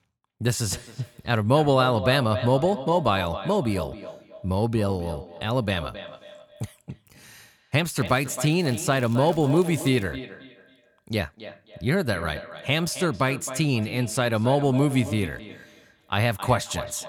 This is out of Mobile, Alabama. Mobile, mobile, mobile, mobile, Alabama. Hamster bites teen inside a mobile movie theater. Yeah, you heard that right. Hamster bites teen inside a mobile movie theater i have questions